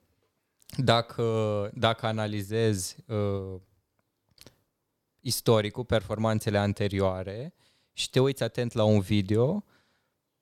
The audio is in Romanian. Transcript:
dacă, dacă analizez. Uh, istoricul, performanțele anterioare, și te uiți atent la un video,